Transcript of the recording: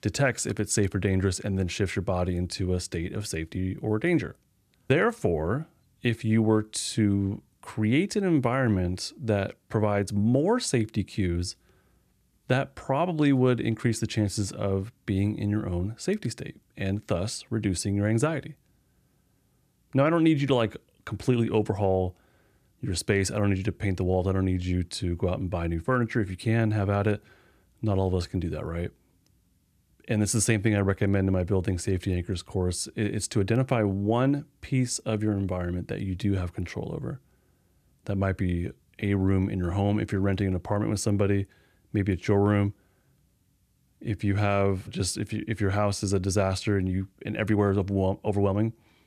detects if it's safe or dangerous and then shifts your body into a state of safety or danger. Therefore, if you were to create an environment that provides more safety cues. That probably would increase the chances of being in your own safety state, and thus reducing your anxiety. Now, I don't need you to like completely overhaul your space. I don't need you to paint the walls. I don't need you to go out and buy new furniture. If you can, have at it. Not all of us can do that, right? And it's the same thing I recommend in my Building Safety Anchors course. It's to identify one piece of your environment that you do have control over. That might be a room in your home. If you're renting an apartment with somebody. Maybe it's your room. If you have just if you, if your house is a disaster and you and everywhere is overwhelming,